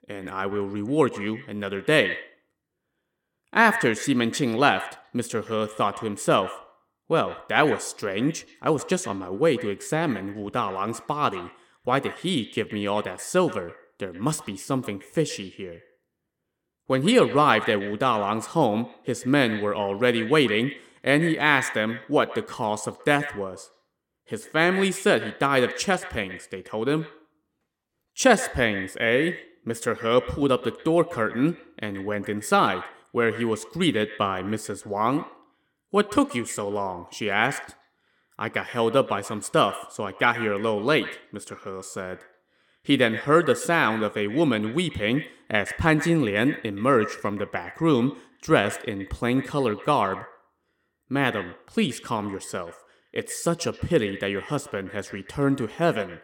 and I will reward you another day. After Men Ching left, Mr. He thought to himself, Well, that was strange. I was just on my way to examine Wu Da Lang's body. Why did he give me all that silver? There must be something fishy here. When he arrived at Wu Da Lang's home, his men were already waiting, and he asked them what the cause of death was. His family said he died of chest pains, they told him. Chest pains, eh? Mr. He pulled up the door curtain and went inside. Where he was greeted by Mrs. Wang, "What took you so long?" she asked. "I got held up by some stuff, so I got here a little late," Mr. He said. He then heard the sound of a woman weeping as Pan Jinlian emerged from the back room, dressed in plain-colored garb. "Madam, please calm yourself. It's such a pity that your husband has returned to heaven,"